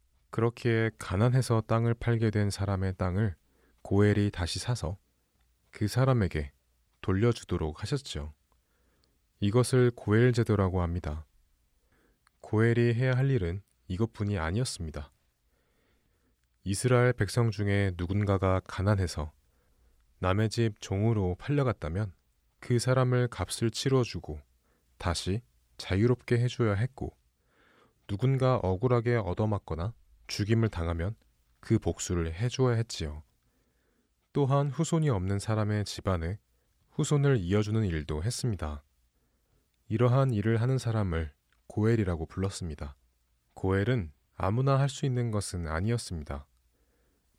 그렇게 가난해서 땅을 팔게 된 사람의 땅을 고엘이 다시 사서 그 사람에게 돌려주도록 하셨죠. 이것을 고엘제도라고 합니다. 고엘이 해야 할 일은 이것뿐이 아니었습니다. 이스라엘 백성 중에 누군가가 가난해서 남의 집 종으로 팔려갔다면 그 사람을 값을 치뤄주고 다시 자유롭게 해줘야 했고, 누군가 억울하게 얻어맞거나 죽임을 당하면 그 복수를 해줘야 했지요. 또한 후손이 없는 사람의 집안에 후손을 이어주는 일도 했습니다. 이러한 일을 하는 사람을 고엘이라고 불렀습니다. 고엘은 아무나 할수 있는 것은 아니었습니다.